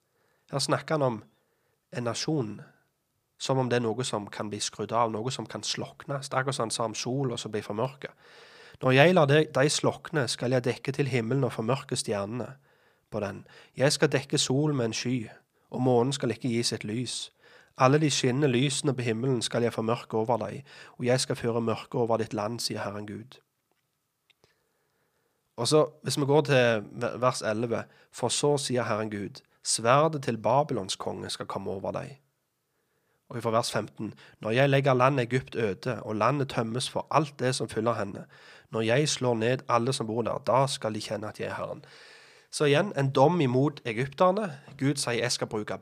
Her snakker han om en nasjon som om det er noe som kan bli skrudd av, noe som kan sloknes, akkurat som om sola blir for formørka. Når jeg lar deg, deg slokne, skal jeg dekke til himmelen og formørke stjernene på den. Jeg skal dekke solen med en sky, og månen skal ikke gi sitt lys. Alle de skinnende lysene på himmelen skal jeg få mørke over deg, og jeg skal føre mørke over ditt land, sier Herren Gud. Og så, Hvis vi går til vers 11, for så sier Herren Gud, sverdet til Babylons konge skal komme over deg. Og vi får vers 15, Når jeg legger landet Egypt øde, og landet tømmes for alt det som fyller henne. Når jeg slår ned alle som bor der, da skal de kjenne at jeg er Herren. Så igjen en dom imot egypterne. Gud sier jeg skal bruke